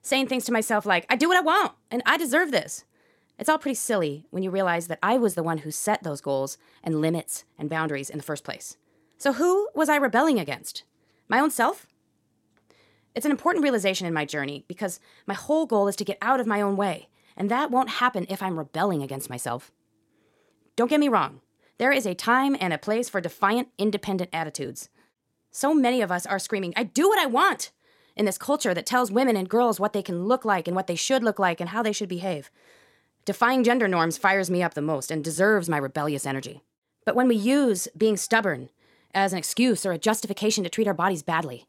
Saying things to myself like, I do what I want and I deserve this. It's all pretty silly when you realize that I was the one who set those goals and limits and boundaries in the first place. So, who was I rebelling against? My own self? It's an important realization in my journey because my whole goal is to get out of my own way. And that won't happen if I'm rebelling against myself. Don't get me wrong, there is a time and a place for defiant, independent attitudes. So many of us are screaming, I do what I want! in this culture that tells women and girls what they can look like and what they should look like and how they should behave. Defying gender norms fires me up the most and deserves my rebellious energy. But when we use being stubborn as an excuse or a justification to treat our bodies badly,